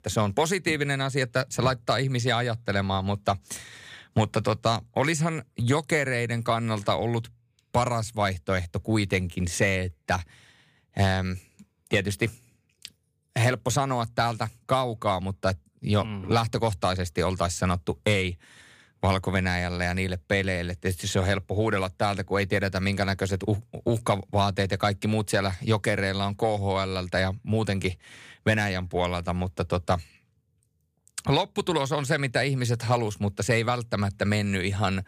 se on positiivinen asia, että se laittaa ihmisiä ajattelemaan, mutta, mutta tota, olishan jokereiden kannalta ollut paras vaihtoehto kuitenkin se, että ää, tietysti helppo sanoa täältä kaukaa, mutta jo mm. lähtökohtaisesti oltaisiin sanottu ei. Valko-Venäjälle ja niille peleille. Tietysti se on helppo huudella täältä, kun ei tiedetä minkä näköiset uh- uhkavaateet ja kaikki muut siellä jokereilla on KHL ja muutenkin Venäjän puolelta, mutta tota, lopputulos on se, mitä ihmiset halusivat, mutta se ei välttämättä mennyt ihan